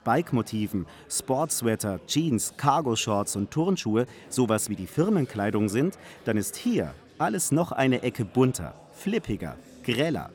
Bike-Motiven, Sportsweater, Jeans, Cargo-Shorts und Turnschuhe sowas wie die Firmenkleidung sind, dann ist hier alles noch eine Ecke bunter, flippiger, greller.